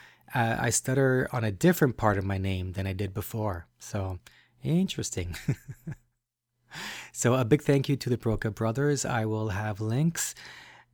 uh, i stutter on a different part of my name than i did before so interesting so a big thank you to the broca brothers i will have links